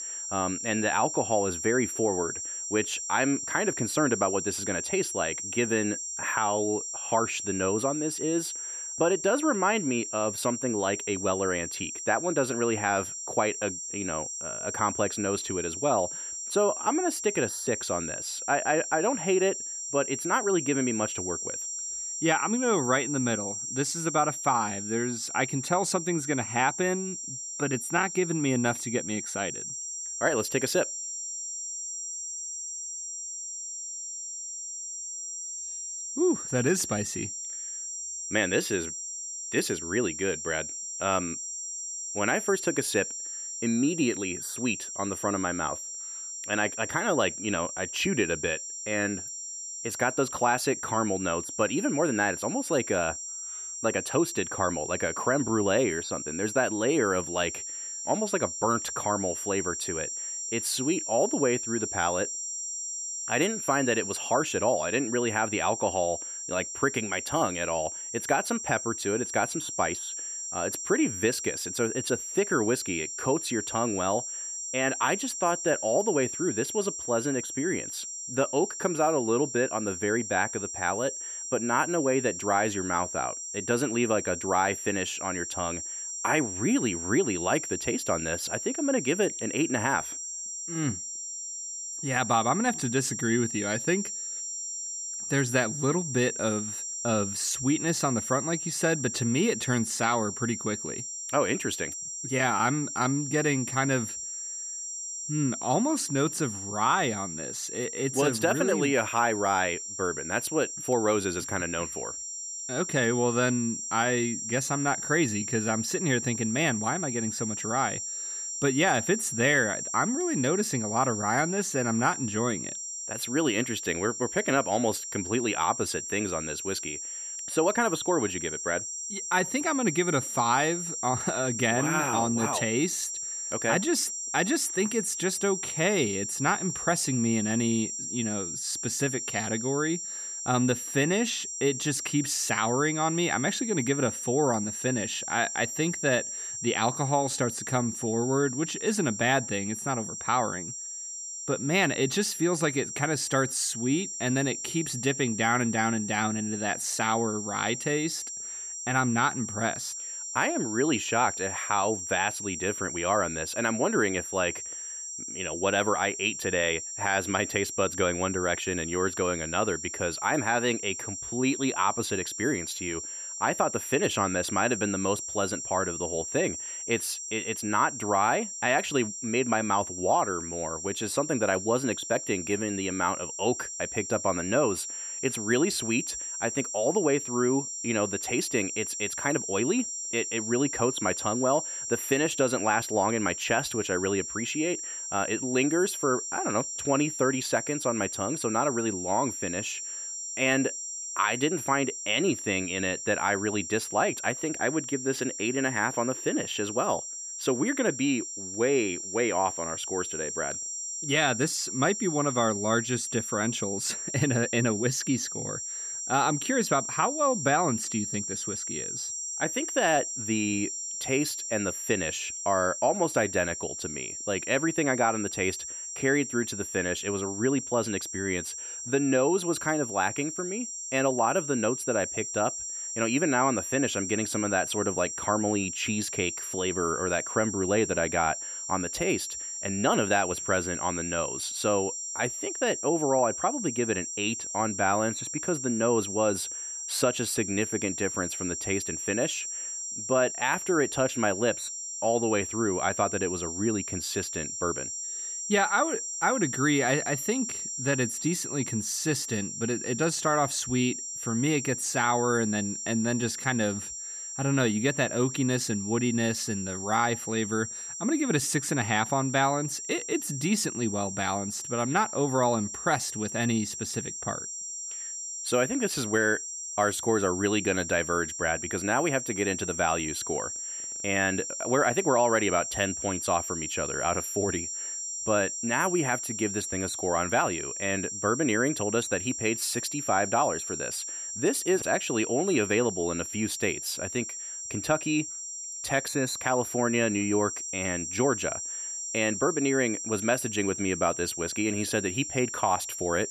um, and the alcohol is very forward, which I'm kind of concerned about what this is going to taste like, given how harsh the nose on this is. But it does remind me of something like a Weller Antique. That one doesn't really have quite a, you know, a complex nose to it as well. So I'm going to stick at a six on this. I, I, I don't hate it, but it's not really giving me much to work with. Yeah, I'm going to go right in the middle. This is about a five. There's, I can tell something's going to happen, but it's not giving me enough to get me excited. All right, let's take a sip. Ooh, that is spicy. Man, this is this is really good, Brad. Um, when I first took a sip, immediately sweet on the front of my mouth. And I, I kind of like, you know, I chewed it a bit and it's got those classic caramel notes, but even more than that, it's almost like a like a toasted caramel, like a creme brulee or something. There's that layer of like almost like a burnt caramel flavor to it. It's sweet all the way through the palate. I didn't find that it was harsh at all. I didn't really have the alcohol, like, pricking my tongue at all. It's got some pepper to it. It's got some spice. Uh, it's pretty viscous. It's a, it's a thicker whiskey. It coats your tongue well. And I just thought that all the way through, this was a pleasant experience. The oak comes out a little bit on the very back of the palate, but not in a way that dries your mouth out. It doesn't leave, like, a dry finish on your tongue. I really, really like the taste on this. I think I'm going to give it an 8.5. Mmm. Yeah, Bob. I'm gonna have to disagree with you. I think there's that little bit of of sweetness on the front, like you said, but to me, it turns sour pretty quickly. Oh, interesting. Yeah, I'm I'm getting kind of hmm, almost notes of rye on this. It, it's well, it's a definitely really... a high rye bourbon. That's what Four Roses is kind of known for. Okay, well then, I guess I'm not crazy because I'm sitting here thinking, man, why am I getting so much rye? But yeah, if it's there, I'm really noticing a lot of rye on this, and I'm not enjoying it. That's really interesting. We're, we're picking up almost completely opposite things on this whiskey. So, what kind of a score would you give it, Brad? I think I'm going to give it a five uh, again wow, on wow. the taste. Okay. I just I just think it's just okay. It's not impressing me in any you know specific category um the finish it just keeps souring on me i'm actually going to give it a four on the finish I, I think that the alcohol starts to come forward which isn't a bad thing it's not overpowering but man it just feels like it kind of starts sweet and then it keeps dipping down and down and down into that sour rye taste and i'm not impressed i am really shocked at how vastly different we are on this and i'm wondering if like you know whatever i ate today has my taste buds going one direction and yours going another because i'm having a completely opposite experience to you i thought the finish on this might have been the most pleasant part of the whole thing it's it's not dry i actually made my mouth water more which is something that i wasn't expecting given the amount of oak i picked up on the nose it's really sweet i think all the way through you know the tasting it's it's kind of oily it it really coats my tongue well the finish doesn't last long in my chest which i really appreciate uh, it lingers for i don't know 20 30 seconds on my tongue so not a really long finish and i didn't find anything in it that i really disliked i think i would give this an eight and a half on the finish as well so we're going to be way way off on our scores today brad yeah this might be one of our largest differentials in a, in a whiskey score uh, i'm curious about how well balanced do you think this whiskey is I think that the taste and the finish are almost identical to me. Like everything I got in the taste carried through to the finish. It was a really pleasant experience. The nose was kind of lacking for me, and a lot of the notes that I picked up, you know, even now on the finish, I'm getting some of that sort of like caramely cheesecake flavor or that creme brulee that I got on the taste, and none of that was present on the nose. So I think that overall, I'd probably give it an eight on balance, just because the nose was. Such a significant difference from the taste and finish. But after it touched my lips all the way through, I thought that it was a really consistent bourbon. Yeah, I would I would agree. I, I think that it's decently consistent, but it, it does start off sweet. For me it gets sour and then and then just kind of I don't know, you get that oakiness and woodiness and the rye flavor. I'm gonna give it a six and a half on balance. It, it's decently well balanced, but I'm not overall impressed with any specific part. So I think this is where our scores are really going to diverge brad because now we have to get into the value score and we're, i think we're already about 10 points off from each other out of 40 but now we have to give this thing a score on value and bourbon earring told us that he paid $65 for this this is actually only available in a few states i think kentucky texas california new york and georgia and Bourboneering was messaging with me about this whiskey, and he said that he paid cost for it